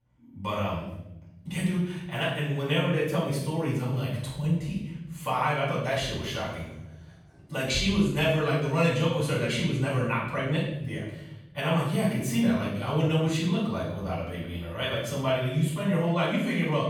But um, yeah, dude, and I, and whenever they tell me stories, I'm like twenty five. I thought that shit was shocking. Like she was never like the running joke was her like she was never not pregnant. Yeah. And I'm like, yeah, I could see that. Like, I wouldn't know what she looked like without a baby in her, right? Like somebody you spend your whole life. You figure, bro,